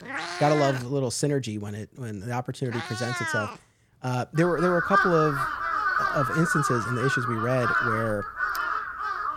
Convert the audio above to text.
Got to love a little synergy when it when the opportunity presents itself. Uh, there were there were a couple of of instances in the issues we read where,